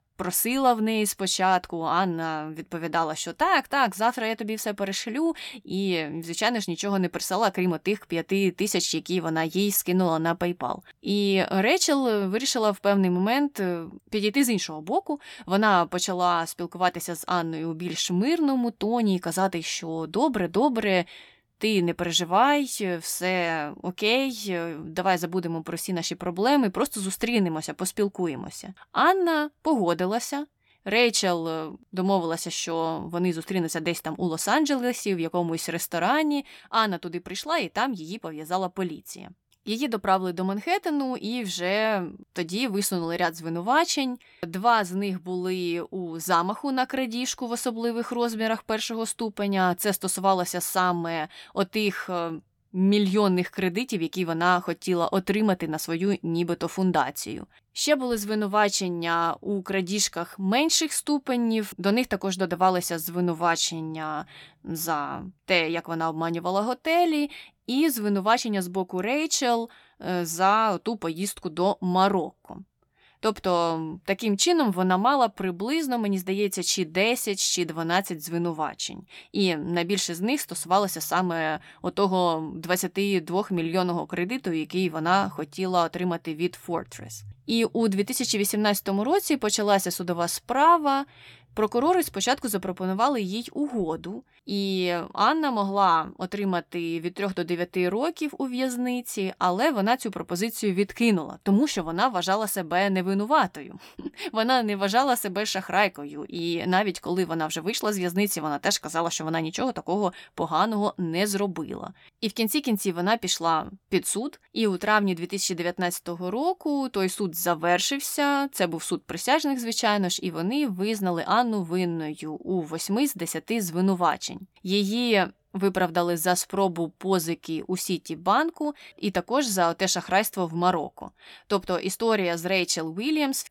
Просила в неї спочатку, анна відповідала, що так, так, завтра я тобі все перешлю, і, звичайно ж, нічого не прислала, крім тих п'яти тисяч, які вона їй скинула на PayPal. І Речел вирішила в певний момент підійти з іншого боку. Вона почала спілкуватися з Анною у більш мирному тоні і казати, що добре, добре. Ти не переживай, все окей, давай забудемо про всі наші проблеми, просто зустрінемося, поспілкуємося. Анна погодилася, Рейчел домовилася, що вони зустрінуться десь там у Лос-Анджелесі, в якомусь ресторані, анна туди прийшла і там її пов'язала поліція. Її доправили до Манхеттену і вже тоді висунули ряд звинувачень. Два з них були у замаху на крадіжку в особливих розмірах першого ступеня, це стосувалося саме отих мільйонних кредитів, які вона хотіла отримати на свою нібито фундацію. Ще були звинувачення у крадіжках менших ступенів, до них також додавалися звинувачення за те, як вона обманювала готелі. І звинувачення з боку Рейчел за ту поїздку до Мароко. Тобто, таким чином вона мала приблизно, мені здається, чи 10, чи 12 звинувачень, і найбільше з них стосувалося саме отого 22-мільйонного кредиту, який вона хотіла отримати від Fortress. і у 2018 році почалася судова справа. Прокурори спочатку запропонували їй угоду, і Анна могла отримати від трьох до дев'яти років у в'язниці. Але вона цю пропозицію відкинула, тому що вона вважала себе невинуватою. Вона не вважала себе шахрайкою. І навіть коли вона вже вийшла з в'язниці, вона теж казала, що вона нічого такого поганого не зробила. І в кінці кінці вона пішла під суд. І у травні 2019 року той суд завершився. Це був суд присяжних, звичайно ж, і вони визнали Анну. Винною у 8-10 звинувачень. Її... Виправдали за спробу позики у сіті банку, і також за те шахрайство в Марокко. Тобто історія з Рейчел Вільямс